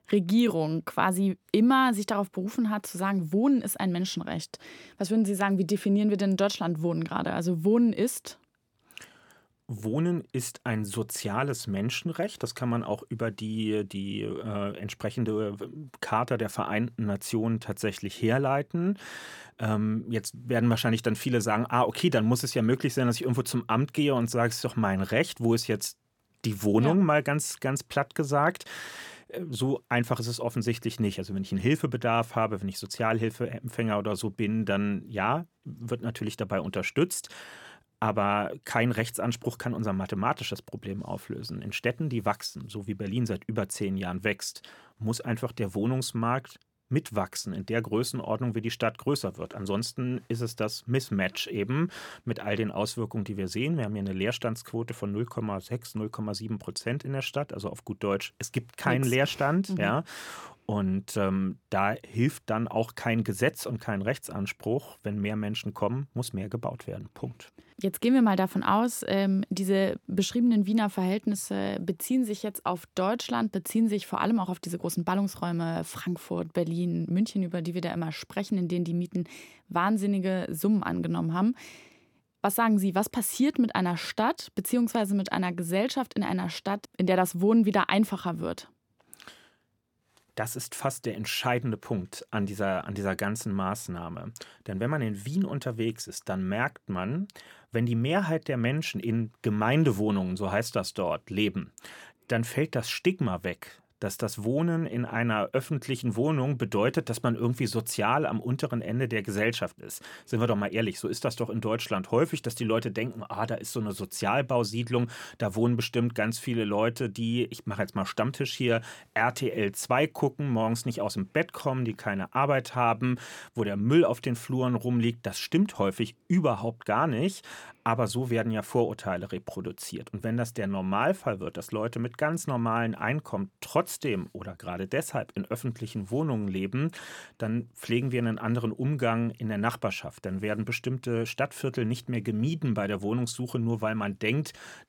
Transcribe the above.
Regierung quasi immer sich darauf berufen hat zu sagen, Wohnen ist ein Menschenrecht. Was würden Sie sagen, wie definieren wir denn in Deutschland Wohnen gerade? Also Wohnen ist... Wohnen ist ein soziales Menschenrecht. Das kann man auch über die, die äh, entsprechende Charta der Vereinten Nationen tatsächlich herleiten. Ähm, jetzt werden wahrscheinlich dann viele sagen, ah okay, dann muss es ja möglich sein, dass ich irgendwo zum Amt gehe und sage, es ist doch mein Recht. Wo ist jetzt die Wohnung ja. mal ganz, ganz platt gesagt? So einfach ist es offensichtlich nicht. Also wenn ich einen Hilfebedarf habe, wenn ich Sozialhilfeempfänger oder so bin, dann ja, wird natürlich dabei unterstützt. Aber kein Rechtsanspruch kann unser mathematisches Problem auflösen. In Städten, die wachsen, so wie Berlin seit über zehn Jahren wächst, muss einfach der Wohnungsmarkt mitwachsen in der Größenordnung, wie die Stadt größer wird. Ansonsten ist es das Mismatch eben mit all den Auswirkungen, die wir sehen. Wir haben hier eine Leerstandsquote von 0,6-0,7 Prozent in der Stadt, also auf gut Deutsch, es gibt keinen Six. Leerstand. Mhm. Ja. Und ähm, da hilft dann auch kein Gesetz und kein Rechtsanspruch. Wenn mehr Menschen kommen, muss mehr gebaut werden. Punkt. Jetzt gehen wir mal davon aus. Ähm, diese beschriebenen Wiener Verhältnisse beziehen sich jetzt auf Deutschland, beziehen sich vor allem auch auf diese großen Ballungsräume, Frankfurt, Berlin, München, über die wir da immer sprechen, in denen die Mieten wahnsinnige Summen angenommen haben. Was sagen Sie? Was passiert mit einer Stadt bzw. mit einer Gesellschaft in einer Stadt, in der das Wohnen wieder einfacher wird? Das ist fast der entscheidende Punkt an dieser, an dieser ganzen Maßnahme. Denn wenn man in Wien unterwegs ist, dann merkt man, wenn die Mehrheit der Menschen in Gemeindewohnungen, so heißt das dort, leben, dann fällt das Stigma weg dass das Wohnen in einer öffentlichen Wohnung bedeutet, dass man irgendwie sozial am unteren Ende der Gesellschaft ist. Sind wir doch mal ehrlich, so ist das doch in Deutschland häufig, dass die Leute denken, ah, da ist so eine Sozialbausiedlung, da wohnen bestimmt ganz viele Leute, die, ich mache jetzt mal Stammtisch hier, RTL2 gucken, morgens nicht aus dem Bett kommen, die keine Arbeit haben, wo der Müll auf den Fluren rumliegt. Das stimmt häufig überhaupt gar nicht, aber so werden ja Vorurteile reproduziert. Und wenn das der Normalfall wird, dass Leute mit ganz normalen Einkommen trotz oder gerade deshalb in öffentlichen Wohnungen leben, dann pflegen wir einen anderen Umgang in der Nachbarschaft. Dann werden bestimmte Stadtviertel nicht mehr gemieden bei der Wohnungssuche, nur weil man denkt,